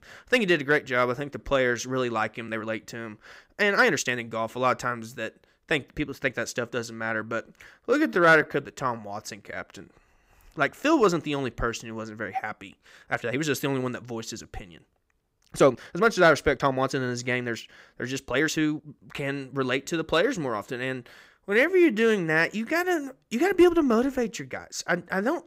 I think he did a great job. I think the players really like him, they relate to him. And I understand in golf, a lot of times that people think that stuff doesn't matter but look at the writer cup that tom watson captain. like phil wasn't the only person who wasn't very happy after that he was just the only one that voiced his opinion so as much as i respect tom watson and his game there's there's just players who can relate to the players more often and whenever you're doing that you gotta you gotta be able to motivate your guys i, I don't